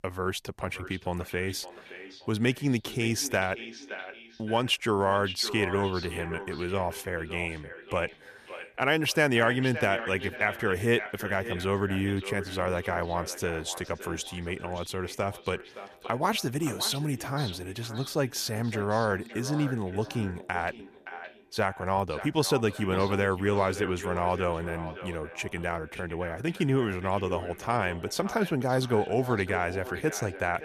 averse to punching people in the face, was making the case that once Gerard skated over to him, it was all fair game. But, and I understand the argument that, like, if after a hit, if a guy comes over to you, chances are that guy wants to stick up for his teammate and all that sort of stuff. But I watched the video so many times and it just looks like Sam Gerard isn't even looking at Zach Ronaldo. People said, like, he went over there, realized it was Ronaldo, and then, you know, chickened out or turned away. I think he knew it was Ronaldo the whole time. But sometimes when guys go over to guys after hits like that,